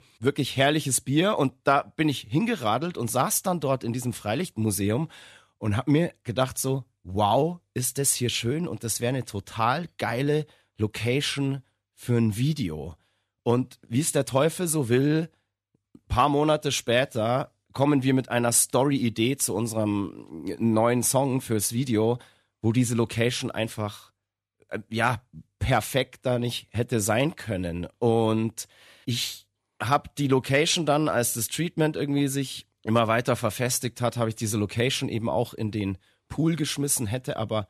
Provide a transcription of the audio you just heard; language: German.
wirklich herrliches Bier und da bin ich hingeradelt und saß dann dort in diesem Freilichtmuseum und habe mir gedacht so wow ist das hier schön und das wäre eine total geile Location für ein Video und wie es der Teufel so will paar Monate später kommen wir mit einer Story Idee zu unserem neuen Song fürs Video wo diese Location einfach ja, perfekt da nicht hätte sein können. Und ich habe die Location dann, als das Treatment irgendwie sich immer weiter verfestigt hat, habe ich diese Location eben auch in den Pool geschmissen, hätte aber